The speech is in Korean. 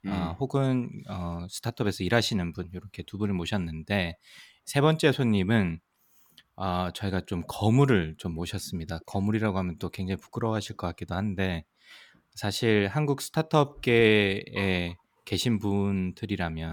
아~ 어, 혹은 어~ 스타트업에서 일하시는 분이렇게두 분을 모셨는데 세 번째 손님은 아~ 어, 저희가 좀 거물을 좀 모셨습니다 거물이라고 하면 또 굉장히 부끄러워하실 것 같기도 한데 사실 한국 스타트업계에 계신